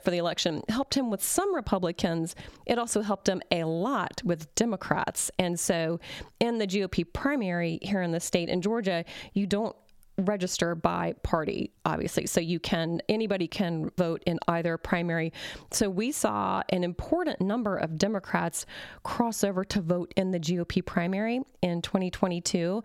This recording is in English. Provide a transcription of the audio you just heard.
for the election helped him with some Republicans. It also helped him a lot with Democrats. And so, in the GOP primary here in the state in Georgia, you don't register by party obviously, so you can anybody can vote in either primary. So we saw an important number of Democrats cross over to vote in the GOP primary in 2022.